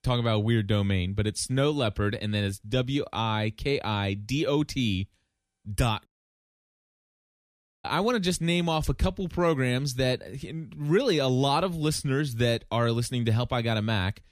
Talk about a weird domain, but it's Snow Leopard and then it's W I K I D O T uh, i want to just name off a couple programs that really a lot of listeners that are listening to help i got a mac